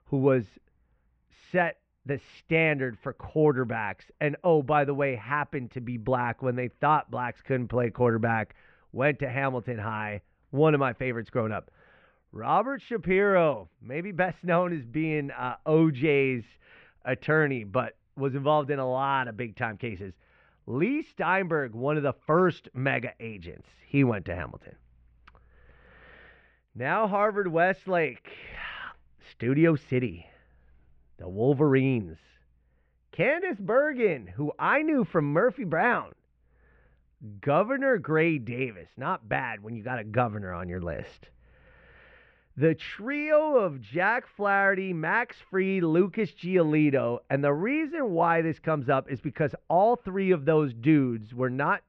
who was set. The standard for quarterbacks. And oh, by the way, happened to be black when they thought blacks couldn't play quarterback, went to Hamilton High. One of my favorites growing up. Robert Shapiro, maybe best known as being uh, OJ's attorney, but was involved in a lot of big time cases. Lee Steinberg, one of the first mega agents, he went to Hamilton. Now, Harvard Westlake, Studio City. The Wolverines, Candace Bergen, who I knew from Murphy Brown, Governor Gray Davis, not bad when you got a governor on your list. The trio of Jack Flaherty, Max Free, Lucas Giolito. And the reason why this comes up is because all three of those dudes were not,